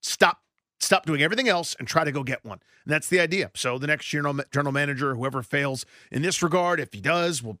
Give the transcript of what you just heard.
stop stop doing everything else and try to go get one And that's the idea so the next general manager whoever fails in this regard if he does we'll